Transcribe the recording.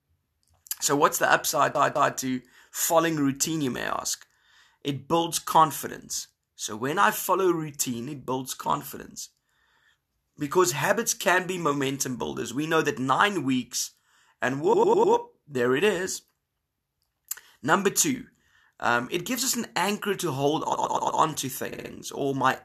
so what's the upside to following routine, you may ask? it builds confidence. so when i follow routine, it builds confidence. because habits can be momentum builders. we know that nine weeks, and whoop there it is number two um, it gives us an anchor to hold on to things or my